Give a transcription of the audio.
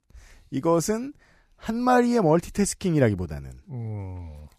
이것은 한 마리의 멀티태스킹이라기보다는 음...